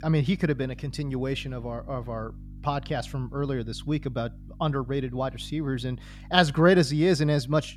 I mean he could have been a continuation of our of our podcast from earlier this week about underrated wide receivers, and as great as he is, and as much